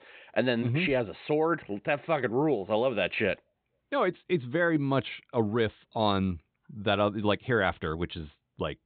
and then mm-hmm. she has a sword that fucking rules. I love that shit. No, it's it's very much a riff on that like hereafter, which is like